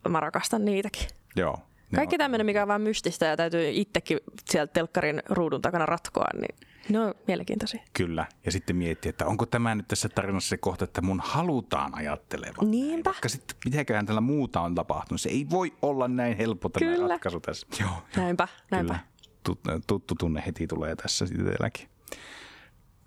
mä, rakastan niitäkin. Joo. Kaikki on, tämmöinen, on, mikä on vaan mystistä ja täytyy itsekin sieltä telkkarin ruudun takana ratkoa, niin No, mielenkiintoisia. Kyllä. Ja sitten miettiä, että onko tämä nyt tässä tarinassa se kohta, että mun halutaan ajattelevan. Niinpä. Näin, vaikka sitten tällä muuta on tapahtunut. Se ei voi olla näin helppo tämä Kyllä. ratkaisu tässä. Joo, näinpä, näinpä. tuttu tunne heti tulee tässä sitten